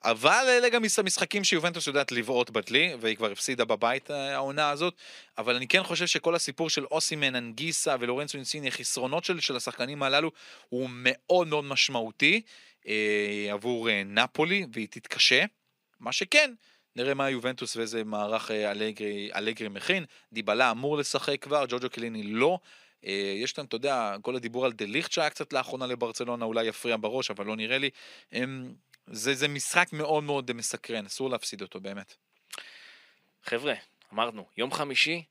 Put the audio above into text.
אבל אלה גם משחקים שיובנטוס יודעת לבעוט בדלי, והיא כבר הפסידה בבית העונה הזאת. אבל אני כן חושב שכל הסיפור של אוסי מננגיסה ולורנסו ניסיני, החסרונות של, של השחקנים הללו, הוא מאוד מאוד משמעותי אה, עבור אה, נפולי, וה נראה מה יובנטוס ואיזה מערך אלגרי, אלגרי מכין. דיבלה אמור לשחק כבר, ג'וג'ו קליני לא. אה, יש אתם, אתה יודע, כל הדיבור על דה-ליכט שהיה קצת לאחרונה לברצלונה אולי יפריע בראש, אבל לא נראה לי. אה, זה, זה משחק מאוד מאוד מסקרן, אסור להפסיד אותו באמת. חבר'ה, אמרנו, יום חמישי,